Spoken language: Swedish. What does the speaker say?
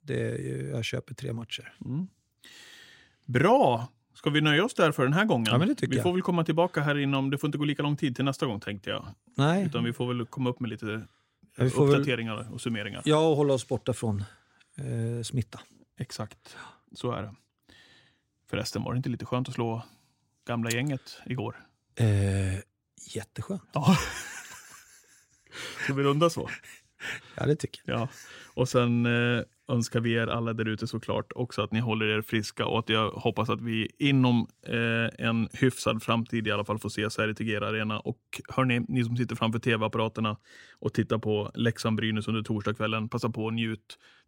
det, jag köper tre matcher. Mm. Bra, ska vi nöja oss där för den här gången? Ja, men det tycker vi får jag. väl komma tillbaka här inom, det får inte gå lika lång tid till nästa gång tänkte jag. Nej. Utan vi får väl komma upp med lite Får... Uppdateringar och summeringar. Ja, och hålla oss borta från eh, smitta. Exakt, så är det. Förresten, var det inte lite skönt att slå gamla gänget igår? Eh, jätteskönt. Ja. så vi runda så? Ja, det tycker jag. Ja. Och sen eh, önskar vi er alla där ute såklart också att ni håller er friska och att jag hoppas att vi inom eh, en hyfsad framtid i alla fall får ses här i Tegera Arena. Och hör ni, ni som sitter framför tv-apparaterna och tittar på Leksand-Brynäs under torsdagskvällen, passa på och njut.